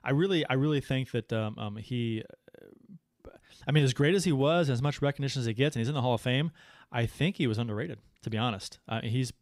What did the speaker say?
I I really I really think that um, um, he I mean as great as he was as much recognition as he gets and he's in the Hall of Fame I think he was underrated to be honest uh, he's